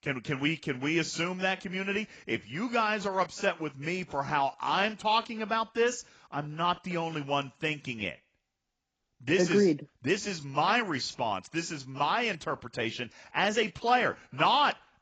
can can we can we assume that community if you guys are upset with me for how i'm talking about this i'm not the only one thinking it this Agreed. is this is my response this is my interpretation as a player not